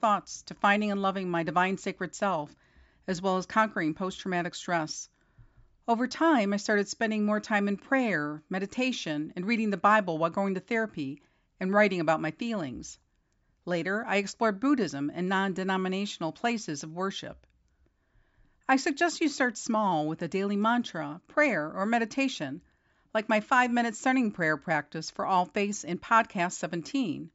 to finding and loving my divine sacred self, as well as conquering post-traumatic stress. Over time, I started spending more time in prayer, meditation, and reading the Bible, while going to therapy and writing about my feelings later i explored buddhism and non-denominational places of worship i suggest you start small with a daily mantra prayer or meditation like my five minute centering prayer practice for all faiths in podcast 17